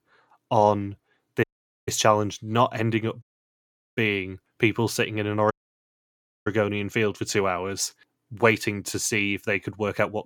on this challenge not ending up being people sitting in an Oregonian field for two hours. Waiting to see if they could work out what